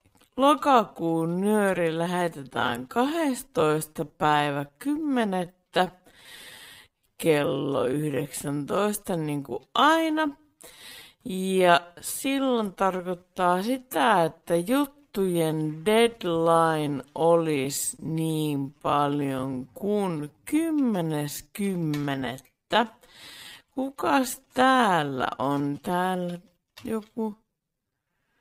lokakuun nyöri lähetetään 12.10., Kello 19, niin kuin aina. Ja silloin tarkoittaa sitä, että juttujen deadline olisi niin paljon kuin 10.10. Kukas täällä on? Täällä joku.